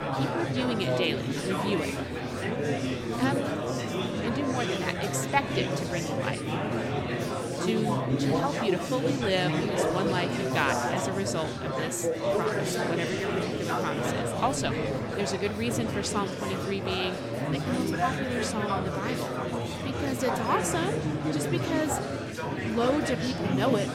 keep reviewing it daily review it um and do more than that expect it to bring you life to to help you to fully live this one life you've got as a result of this promise whatever your particular promise is also there's a good reason for psalm 23 being like the most popular psalm in the bible because it's awesome just because Loads of people know it